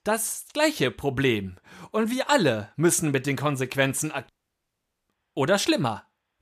das gleiche Problem. Und wir alle müssen mit den Konsequenzen aktuell Oder schlimmer,